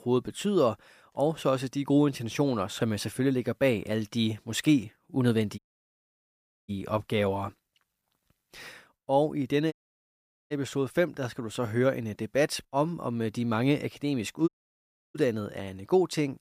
betyder, og så også de gode intentioner, som selvfølgelig ligger bag alle de måske unødvendige opgaver. Og i denne episode 5, der skal du så høre en debat om, om de mange akademisk uddannede er en god ting,